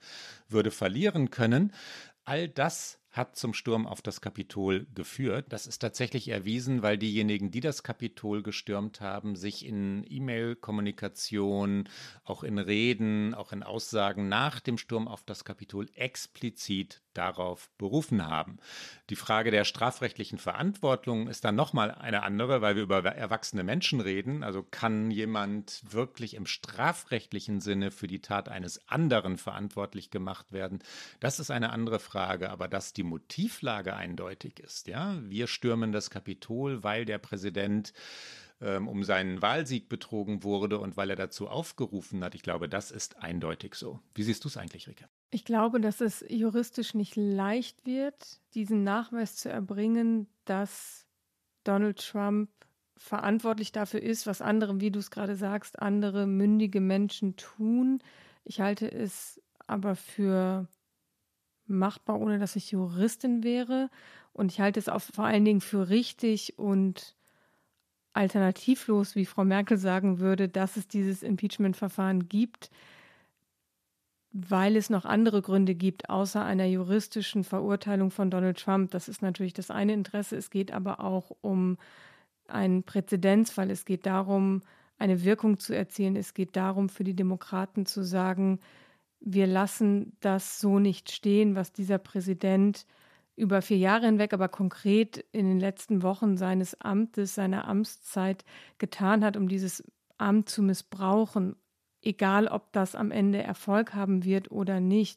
würde verlieren können. All das hat zum Sturm auf das Kapitol geführt. Das ist tatsächlich erwiesen, weil diejenigen, die das Kapitol gestürmt haben, sich in E-Mail, Kommunikation, auch in Reden, auch in Aussagen nach dem Sturm auf das Kapitol explizit Darauf berufen haben. Die Frage der strafrechtlichen Verantwortung ist dann noch mal eine andere, weil wir über erwachsene Menschen reden. Also kann jemand wirklich im strafrechtlichen Sinne für die Tat eines anderen verantwortlich gemacht werden? Das ist eine andere Frage, aber dass die Motivlage eindeutig ist. Ja, wir stürmen das Kapitol, weil der Präsident ähm, um seinen Wahlsieg betrogen wurde und weil er dazu aufgerufen hat. Ich glaube, das ist eindeutig so. Wie siehst du es eigentlich, rick? Ich glaube, dass es juristisch nicht leicht wird, diesen Nachweis zu erbringen, dass Donald Trump verantwortlich dafür ist, was andere, wie du es gerade sagst, andere mündige Menschen tun. Ich halte es aber für machbar, ohne dass ich Juristin wäre. Und ich halte es auch vor allen Dingen für richtig und alternativlos, wie Frau Merkel sagen würde, dass es dieses Impeachment-Verfahren gibt weil es noch andere Gründe gibt, außer einer juristischen Verurteilung von Donald Trump. Das ist natürlich das eine Interesse. Es geht aber auch um einen Präzedenzfall. Es geht darum, eine Wirkung zu erzielen. Es geht darum, für die Demokraten zu sagen, wir lassen das so nicht stehen, was dieser Präsident über vier Jahre hinweg, aber konkret in den letzten Wochen seines Amtes, seiner Amtszeit getan hat, um dieses Amt zu missbrauchen egal ob das am Ende Erfolg haben wird oder